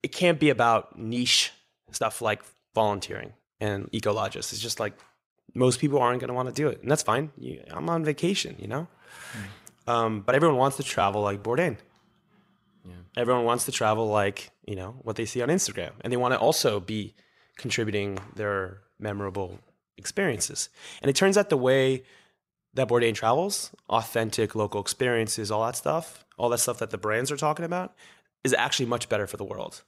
it can't be about niche stuff like volunteering and ecologists. It's just like most people aren't going to want to do it. And that's fine. I'm on vacation, you know? Um, but everyone wants to travel like Bourdain. Yeah. everyone wants to travel like you know what they see on instagram and they want to also be contributing their memorable experiences and it turns out the way that bourdain travels authentic local experiences all that stuff all that stuff that the brands are talking about is actually much better for the world